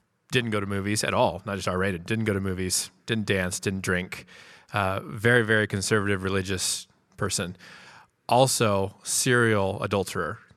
didn't go to movies at all. Not just R-rated. Didn't go to movies. Didn't dance. Didn't drink. Uh, very very conservative religious person. Also serial adulterer. Uh,